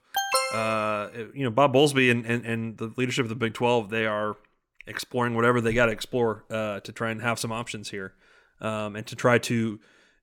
uh, you know bob Bolesby and, and, and the leadership of the big 12 they are exploring whatever they got to explore uh, to try and have some options here um, and to try to